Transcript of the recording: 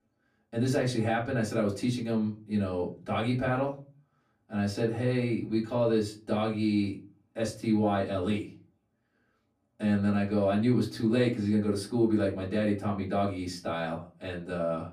and this actually happened. I said I was teaching him, you know, doggy paddle, and I said, hey, we call this doggy style. And then I go, I knew it was too late because he's gonna go to school, and be like, my daddy taught me doggy style, and